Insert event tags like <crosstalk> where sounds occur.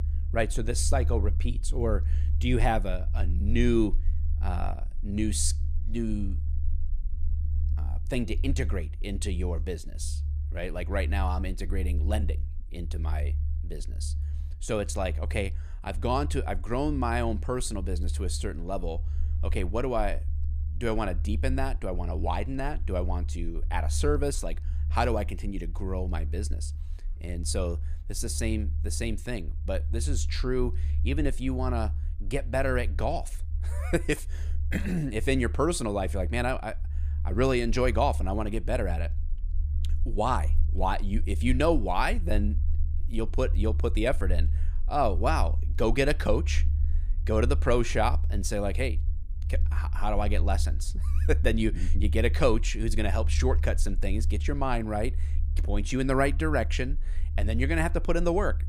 right so this cycle repeats or do you have a, a new, uh, new, new uh, thing to integrate into your business right like right now i'm integrating lending into my business so it's like okay i've gone to i've grown my own personal business to a certain level okay what do i do i want to deepen that do i want to widen that do i want to add a service like how do i continue to grow my business and so it's the same the same thing. But this is true even if you want to get better at golf. <laughs> if, <clears throat> if in your personal life you're like, man, I, I, I really enjoy golf and I want to get better at it. Why? Why you? If you know why, then you'll put you'll put the effort in. Oh wow! Go get a coach. Go to the pro shop and say like, hey, how do I get lessons? <laughs> then you mm-hmm. you get a coach who's going to help shortcut some things, get your mind right points you in the right direction and then you're going to have to put in the work